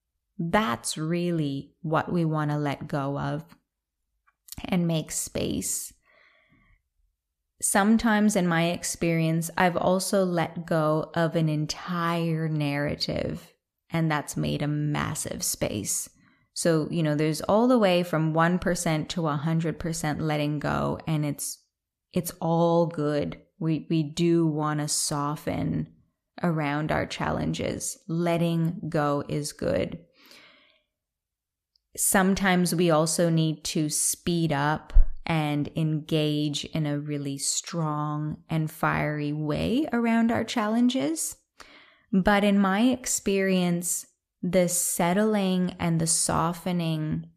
that's really what we want to let go of and make space. Sometimes in my experience, I've also let go of an entire narrative and that's made a massive space. So, you know, there's all the way from 1% to 100% letting go. And it's it's all good. We, we do want to soften around our challenges. Letting go is good. Sometimes we also need to speed up and engage in a really strong and fiery way around our challenges. But in my experience, the settling and the softening